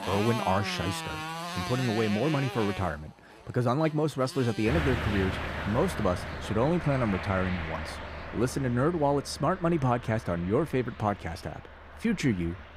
erwin r. Scheister and putting away more money for retirement. Because unlike most wrestlers at the end of their careers, most of us should only plan on retiring once. Listen to NerdWallet's Smart Money Podcast on your favorite podcast app. Future you